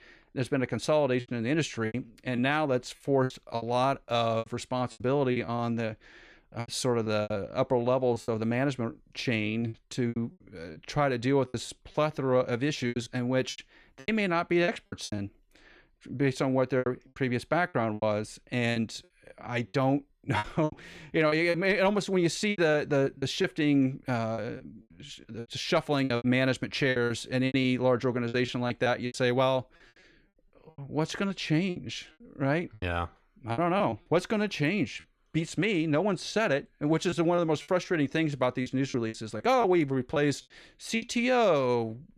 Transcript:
There's been a consolidation in the industry, and now that's forced a lot of responsibility on the uh, sort of the upper levels of the management chain to uh, try to deal with this plethora of issues in which they may not be experts in based on what their previous background was. And I don't know, you know, it may, it almost when you see the, the, the shifting, uh, sh- the shuffling of management chairs in any large organization like that, you say, well, what's going to change? Right. Yeah. I don't know. What's going to change? Beats me. No one said it, which is one of the most frustrating things about these news releases. Like, oh, we've replaced CTO